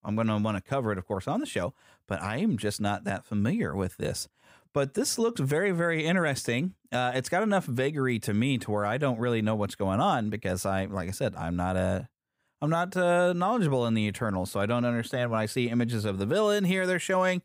i'm going to want to cover it of course on the show but i am just not that familiar with this but this looks very very interesting uh it's got enough vagary to me to where i don't really know what's going on because i like i said i'm not a i'm not uh, knowledgeable in the eternal so i don't understand when i see images of the villain here they're showing